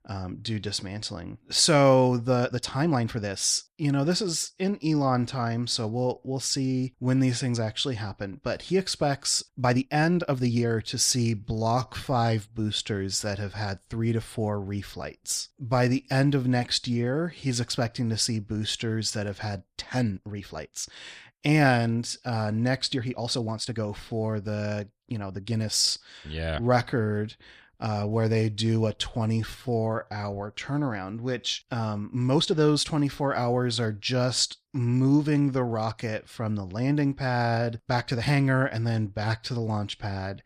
Um, Do dismantling. So the the timeline for this, you know, this is in Elon time. So we'll we'll see when these things actually happen. But he expects by the end of the year to see Block five boosters that have had three to four reflights. By the end of next year, he's expecting to see boosters that have had ten reflights. And uh, next year, he also wants to go for the you know the Guinness yeah. record. Uh, where they do a 24 hour turnaround, which um, most of those 24 hours are just moving the rocket from the landing pad back to the hangar and then back to the launch pad.